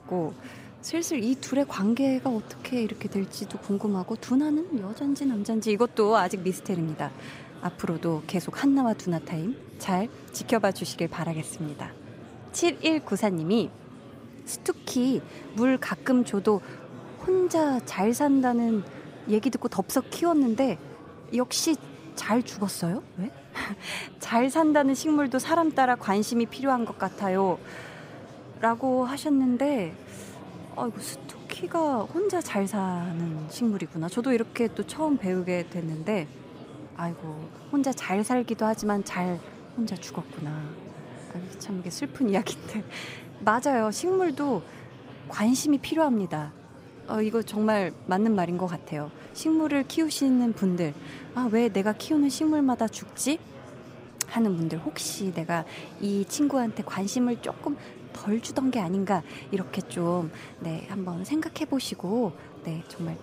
슬슬 이 둘의 관계가 어떻게 이렇게 될지도 궁금하고, 두나는 여잔지 남잔지 이것도 아직 미스테리입니다. 앞으로도 계속 한나와 두나 타임 잘 지켜봐 주시길 바라겠습니다. 719사님이, 스투키물 가끔 줘도 혼자 잘 산다는 얘기 듣고 덥석 키웠는데, 역시, 잘 죽었어요? 왜잘 네? 산다는 식물도 사람 따라 관심이 필요한 것 같아요.라고 하셨는데, 아이고 스투키가 혼자 잘 사는 식물이구나. 저도 이렇게 또 처음 배우게 됐는데, 아이고 혼자 잘 살기도 하지만 잘 혼자 죽었구나. 아참 이게 슬픈 이야기인데, 맞아요. 식물도 관심이 필요합니다. 어 이거 정말 맞는 말인 것 같아요. 식물을 키우시는 분들, 아, 왜 내가 키우는 식물마다 죽지 하는 분들 혹시 내가 이 친구한테 관심을 조금 덜 주던 게 아닌가 이렇게 좀네 한번 생각해 보시고 네 정말